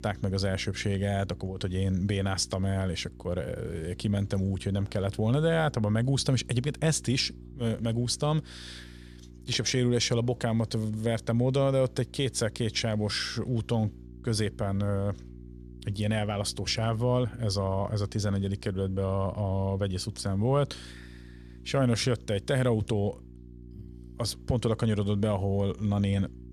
meg az elsőbséget, akkor volt, hogy én bénáztam el, és akkor kimentem úgy, hogy nem kellett volna, de általában megúztam, és egyébként ezt is megúztam. Kisebb sérüléssel a bokámat vertem oda, de ott egy kétszer-kétsávos úton középen egy ilyen elválasztó sávval ez a, ez a 11. kerületben a, a Vegyész utcán volt. Sajnos jött egy teherautó az pont oda kanyarodott be, ahol na én